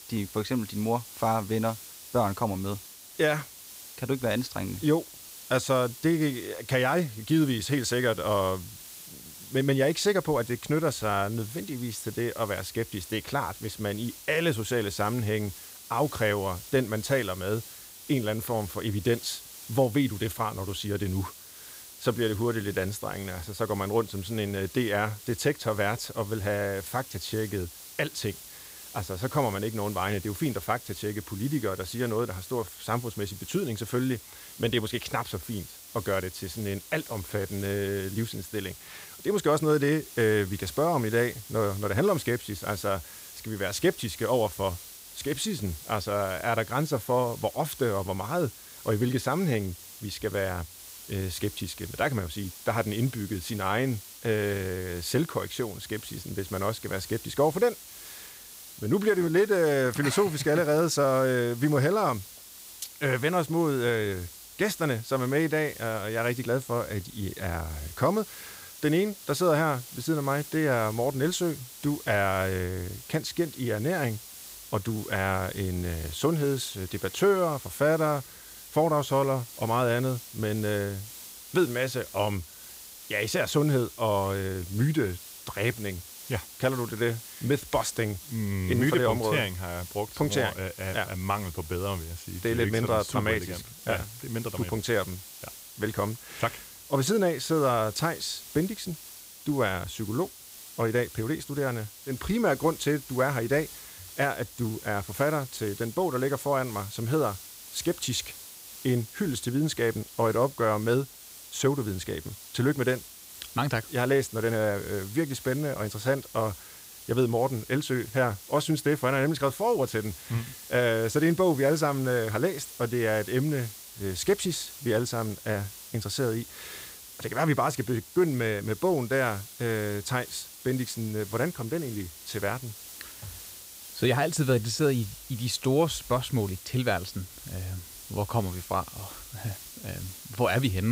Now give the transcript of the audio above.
de, for eksempel din mor, far, venner, børn kommer med, ja. kan du ikke være anstrengende? Jo, Altså, det kan jeg givetvis helt sikkert, og... men jeg er ikke sikker på, at det knytter sig nødvendigvis til det at være skeptisk. Det er klart, hvis man i alle sociale sammenhæng afkræver den, man taler med, en eller anden form for evidens. Hvor ved du det fra, når du siger det nu? Så bliver det hurtigt lidt anstrengende. Altså, så går man rundt som sådan en dr vært og vil have alt alting. Altså, så kommer man ikke nogen vejen. Det er jo fint at faktatjekke tjekke politikere, der siger noget, der har stor samfundsmæssig betydning selvfølgelig, men det er måske knap så fint at gøre det til sådan en altomfattende øh, livsindstilling. Og det er måske også noget af det, øh, vi kan spørge om i dag, når, når det handler om skepsis. Altså, skal vi være skeptiske over for skepsisen? Altså, er der grænser for, hvor ofte og hvor meget, og i hvilke sammenhæng vi skal være øh, skeptiske? Men der kan man jo sige, der har den indbygget sin egen øh, selvkorrektion, skepsisen, hvis man også skal være skeptisk over for den. Men nu bliver det jo lidt øh, filosofisk allerede, så øh, vi må hellere øh, vende os mod øh, gæsterne, som er med i dag. Og jeg er rigtig glad for, at I er kommet. Den ene, der sidder her ved siden af mig, det er Morten Elsø. Du er øh, kendt skændt i ernæring, og du er en øh, sundhedsdebattør, forfatter, fordragsholder og meget andet. Men øh, ved en masse om ja, især sundhed og øh, mytedræbning. Ja, kalder du det det? Mythbusting mm, inden for my det punktering det har jeg brugt, som mangel på bedre, vil jeg sige. Det er lidt mindre dramatisk. Ja, det er ikke, mindre så dramatisk. Ja. Du punkterer dem. Ja. Velkommen. Tak. Og ved siden af sidder Tejs Bendiksen. Du er psykolog og i dag phd studerende Den primære grund til, at du er her i dag, er, at du er forfatter til den bog, der ligger foran mig, som hedder Skeptisk. En hyldest til videnskaben og et opgør med pseudovidenskaben. Tillykke med den. Mange tak. Jeg har læst den, og den er øh, virkelig spændende og interessant, og jeg ved, Morten Elsø her også synes det, for han har nemlig skrevet forord til den. Mm. Øh, så det er en bog, vi alle sammen øh, har læst, og det er et emne, øh, Skepsis, vi alle sammen er interesseret i. Og det kan være, at vi bare skal begynde med, med bogen der, øh, Tejs, Bendiksen. Øh, hvordan kom den egentlig til verden? Så jeg har altid været interesseret i, i de store spørgsmål i tilværelsen. Øh, hvor kommer vi fra? Og, øh, øh, hvor er vi